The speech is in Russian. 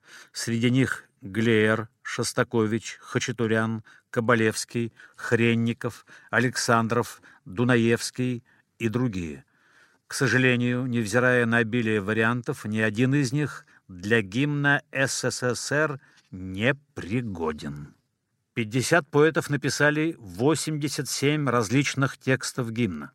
Среди них Глеер, Шостакович, Хачатурян, Кабалевский, Хренников, Александров, Дунаевский и другие». К сожалению, невзирая на обилие вариантов, ни один из них для гимна СССР не пригоден. 50 поэтов написали 87 различных текстов гимна.